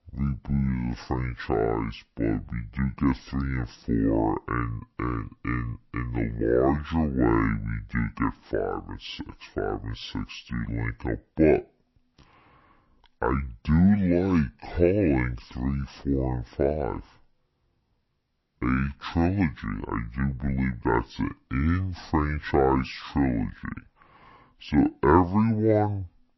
reboot the franchise, but we do get three and four. And and in the larger way, we do get five and six. Five and six do link up, but I do like calling three, four, and five a trilogy. I do believe that's an in franchise trilogy. So everyone,